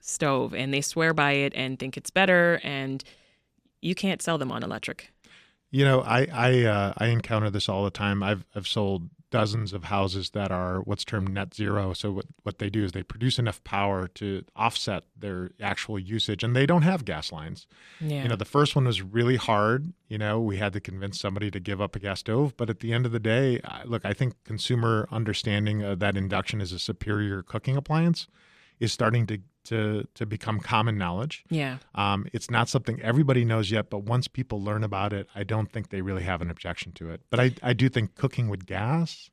stove, and they swear by it and think it's better. And you can't sell them on electric. You know, I I, uh, I encounter this all the time. I've I've sold. Dozens of houses that are what's termed net zero. So, what, what they do is they produce enough power to offset their actual usage and they don't have gas lines. Yeah. You know, the first one was really hard. You know, we had to convince somebody to give up a gas stove. But at the end of the day, look, I think consumer understanding of that induction is a superior cooking appliance is starting to, to, to become common knowledge yeah um, it's not something everybody knows yet but once people learn about it i don't think they really have an objection to it but i, I do think cooking with gas